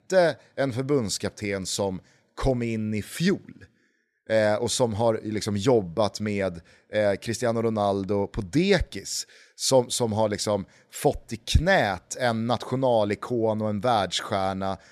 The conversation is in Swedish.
en förbundskapten som kom in i fjol eh, och som har liksom, jobbat med eh, Cristiano Ronaldo på dekis som, som har liksom, fått i knät en nationalikon och en världsstjärna